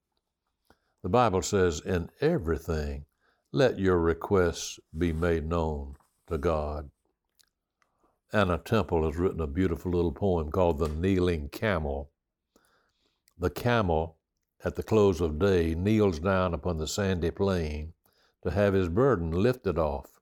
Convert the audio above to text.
The Bible says, in everything, let your requests be made known to God. Anna Temple has written a beautiful little poem called The Kneeling Camel. The camel, at the close of day, kneels down upon the sandy plain to have his burden lifted off